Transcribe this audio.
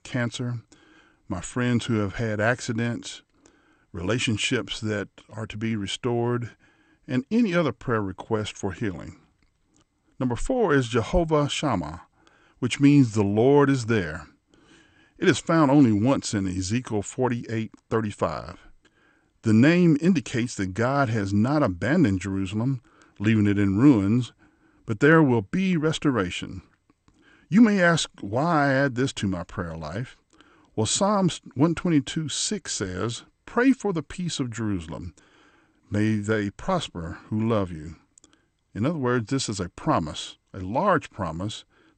cancer, my friends who have had accidents, relationships that are to be restored and any other prayer request for healing. Number four is Jehovah Shammah, which means the Lord is there. It is found only once in Ezekiel 4835. The name indicates that God has not abandoned Jerusalem, leaving it in ruins, but there will be restoration. You may ask why I add this to my prayer life. Well Psalms 122 six says, Pray for the peace of Jerusalem, May they prosper who love you. In other words, this is a promise, a large promise